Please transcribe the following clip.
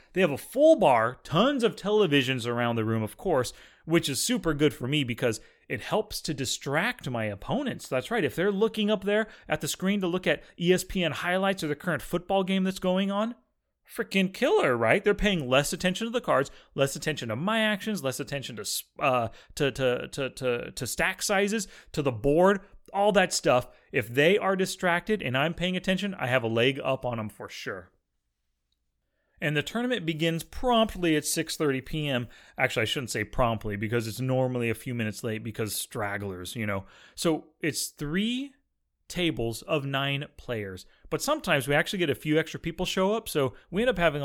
They have a full bar, tons of televisions around the room, of course, which is super good for me because it helps to distract my opponents. That's right. If they're looking up there at the screen to look at ESPN highlights or the current football game that's going on, freaking killer right they're paying less attention to the cards less attention to my actions less attention to, uh, to to to to to stack sizes to the board all that stuff if they are distracted and I'm paying attention I have a leg up on them for sure and the tournament begins promptly at 6 30 p.m actually I shouldn't say promptly because it's normally a few minutes late because stragglers you know so it's three tables of nine players. but sometimes we actually get a few extra people show up so we end up having